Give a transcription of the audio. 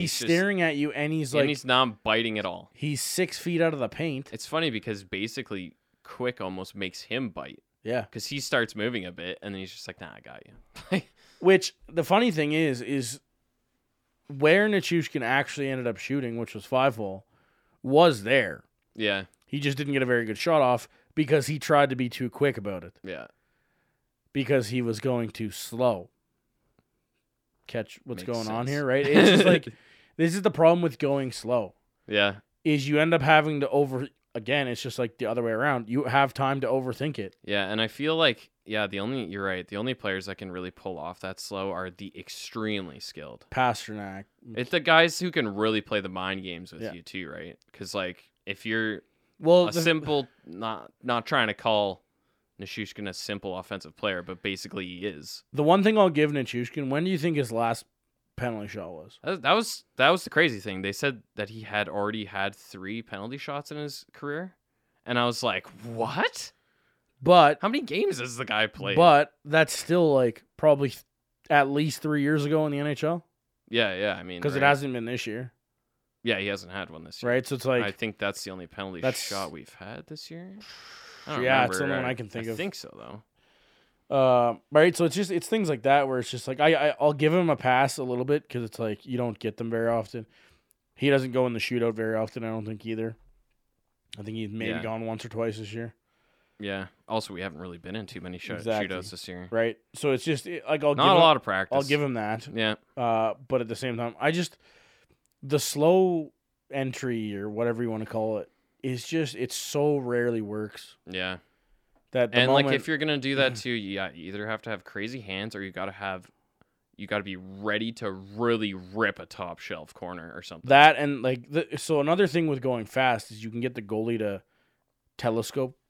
he's just, staring at you and he's and like. And he's not biting at all. He's six feet out of the paint. It's funny because basically Quick almost makes him bite. Yeah. Because he starts moving a bit and then he's just like, nah, I got you. which the funny thing is, is where Nachushkin actually ended up shooting, which was five hole, was there. Yeah. He just didn't get a very good shot off because he tried to be too quick about it. Yeah. Because he was going too slow. Catch what's Makes going sense. on here, right? It's just like this is the problem with going slow. Yeah, is you end up having to over again? It's just like the other way around. You have time to overthink it. Yeah, and I feel like yeah, the only you're right. The only players that can really pull off that slow are the extremely skilled Pasternak. It's the guys who can really play the mind games with yeah. you too, right? Because like if you're well, a the- simple, not not trying to call. Nishushkin a simple offensive player, but basically he is. The one thing I'll give nishushkin when do you think his last penalty shot was? That was that was the crazy thing. They said that he had already had three penalty shots in his career. And I was like, What? But how many games has the guy played? But that's still like probably at least three years ago in the NHL. Yeah, yeah. I mean because right. it hasn't been this year. Yeah, he hasn't had one this year. Right, so it's like I think that's the only penalty that's... shot we've had this year. So, yeah, remember. it's the one I, I can think I of. I Think so though. Uh, right, so it's just it's things like that where it's just like I, I I'll give him a pass a little bit because it's like you don't get them very often. He doesn't go in the shootout very often. I don't think either. I think he's maybe yeah. gone once or twice this year. Yeah. Also, we haven't really been in too many sh- exactly. shootouts this year, right? So it's just it, like I'll Not give a him, lot of practice. I'll give him that. Yeah. Uh, but at the same time, I just the slow entry or whatever you want to call it. It's just it so rarely works. Yeah. That the and moment, like if you're gonna do that too, you either have to have crazy hands or you got to have, you got to be ready to really rip a top shelf corner or something. That and like the, so another thing with going fast is you can get the goalie to telescope